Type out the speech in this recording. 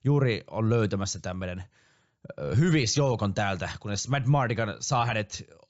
juuri on löytämässä tämmöinen hyvisjoukon täältä, kunnes Mad Mardigan saa hänet